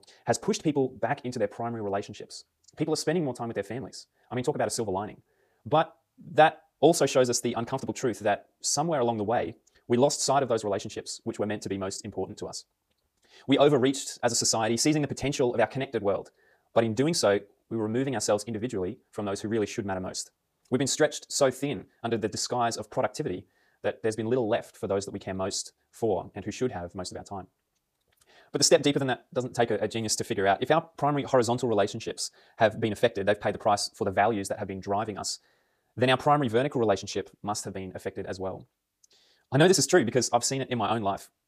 Has pushed people back into their primary relationships. People are spending more time with their families. I mean, talk about a silver lining. But that also shows us the uncomfortable truth that somewhere along the way, we lost sight of those relationships which were meant to be most important to us. We overreached as a society, seizing the potential of our connected world. But in doing so, we were removing ourselves individually from those who really should matter most. We've been stretched so thin under the disguise of productivity that there's been little left for those that we care most for and who should have most of our time. But the step deeper than that doesn't take a genius to figure out. If our primary horizontal relationships have been affected, they've paid the price for the values that have been driving us. Then our primary vertical relationship must have been affected as well. I know this is true because I've seen it in my own life.